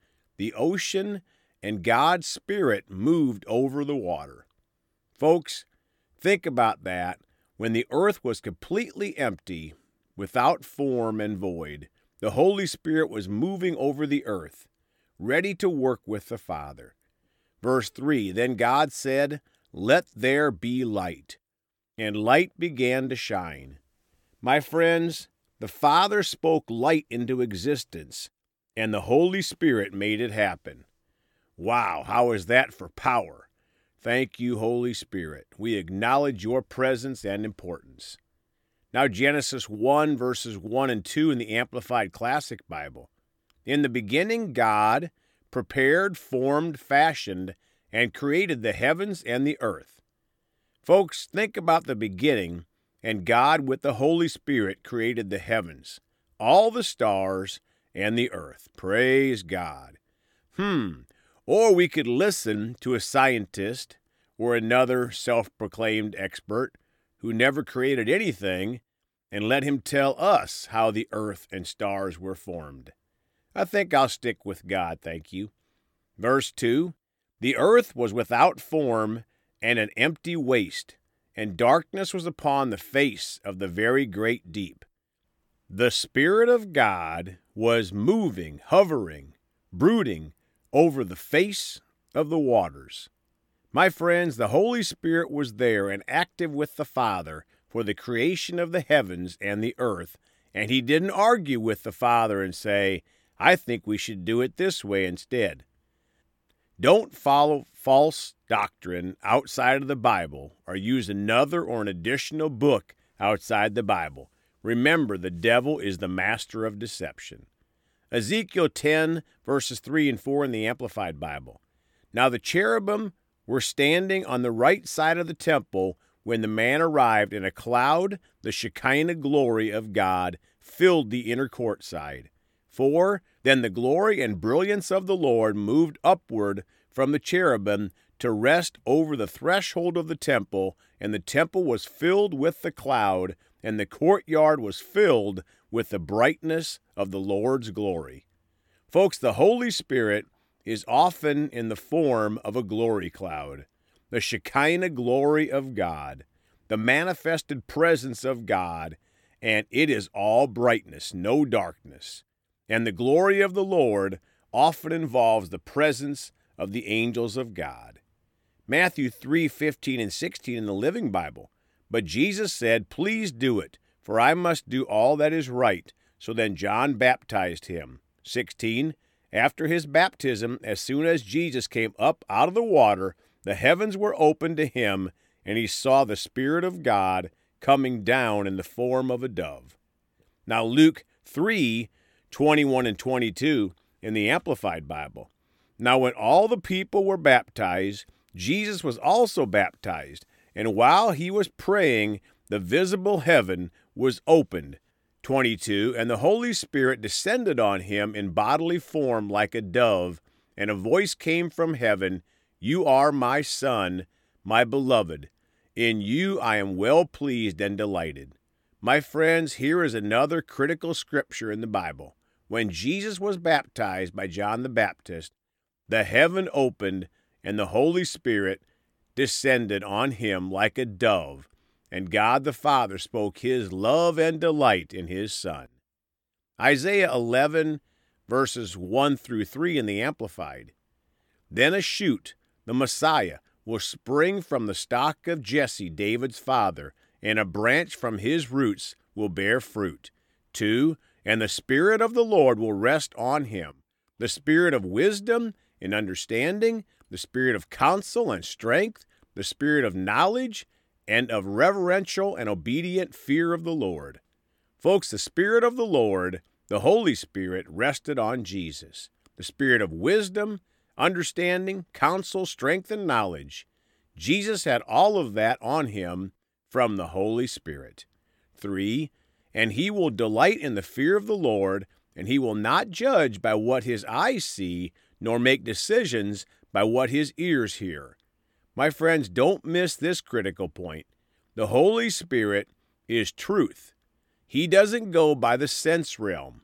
The ocean and God's Spirit moved over the water. Folks, think about that. When the earth was completely empty, without form and void, the Holy Spirit was moving over the earth, ready to work with the Father. Verse 3 Then God said, Let there be light. And light began to shine. My friends, the Father spoke light into existence. And the Holy Spirit made it happen. Wow, how is that for power? Thank you, Holy Spirit. We acknowledge your presence and importance. Now, Genesis 1, verses 1 and 2 in the Amplified Classic Bible. In the beginning, God prepared, formed, fashioned, and created the heavens and the earth. Folks, think about the beginning, and God with the Holy Spirit created the heavens, all the stars, and the earth. Praise God. Hmm, or we could listen to a scientist or another self proclaimed expert who never created anything and let him tell us how the earth and stars were formed. I think I'll stick with God, thank you. Verse 2 The earth was without form and an empty waste, and darkness was upon the face of the very great deep. The Spirit of God was moving, hovering, brooding over the face of the waters. My friends, the Holy Spirit was there and active with the Father for the creation of the heavens and the earth, and He didn't argue with the Father and say, I think we should do it this way instead. Don't follow false doctrine outside of the Bible or use another or an additional book outside the Bible. Remember, the devil is the master of deception. Ezekiel 10 verses three and four in the amplified Bible. Now the cherubim were standing on the right side of the temple when the man arrived, in a cloud, the Shekinah glory of God filled the inner court side. For, then the glory and brilliance of the Lord moved upward from the cherubim to rest over the threshold of the temple, and the temple was filled with the cloud, and the courtyard was filled with the brightness of the lord's glory folks the holy spirit is often in the form of a glory cloud the shekinah glory of god the manifested presence of god and it is all brightness no darkness and the glory of the lord often involves the presence of the angels of god matthew three fifteen and sixteen in the living bible but Jesus said, "Please do it, for I must do all that is right." So then John baptized him. 16 After his baptism, as soon as Jesus came up out of the water, the heavens were opened to him, and he saw the Spirit of God coming down in the form of a dove. Now Luke 3:21 and 22 in the Amplified Bible. Now when all the people were baptized, Jesus was also baptized and while he was praying, the visible heaven was opened. 22. And the Holy Spirit descended on him in bodily form like a dove, and a voice came from heaven You are my Son, my beloved. In you I am well pleased and delighted. My friends, here is another critical scripture in the Bible. When Jesus was baptized by John the Baptist, the heaven opened, and the Holy Spirit Descended on him like a dove, and God the Father spoke his love and delight in his Son. Isaiah 11, verses 1 through 3 in the Amplified Then a shoot, the Messiah, will spring from the stock of Jesse, David's father, and a branch from his roots will bear fruit. 2. And the Spirit of the Lord will rest on him the Spirit of wisdom and understanding, the Spirit of counsel and strength. The spirit of knowledge and of reverential and obedient fear of the Lord. Folks, the spirit of the Lord, the Holy Spirit, rested on Jesus. The spirit of wisdom, understanding, counsel, strength, and knowledge. Jesus had all of that on him from the Holy Spirit. Three, and he will delight in the fear of the Lord, and he will not judge by what his eyes see, nor make decisions by what his ears hear. My friends, don't miss this critical point. The Holy Spirit is truth. He doesn't go by the sense realm,